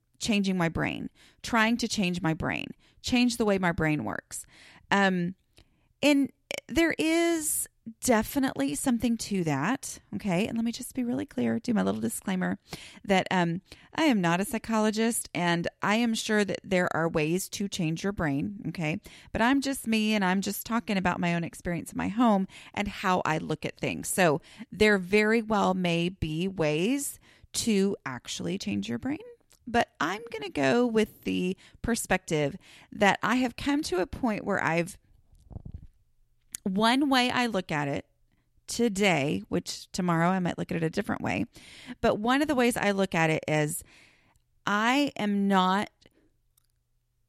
changing my brain trying to change my brain change the way my brain works um, and there is definitely something to that okay and let me just be really clear do my little disclaimer that um i am not a psychologist and i am sure that there are ways to change your brain okay but i'm just me and i'm just talking about my own experience in my home and how i look at things so there very well may be ways to actually change your brain but i'm going to go with the perspective that i have come to a point where i've one way i look at it today which tomorrow i might look at it a different way but one of the ways i look at it is i am not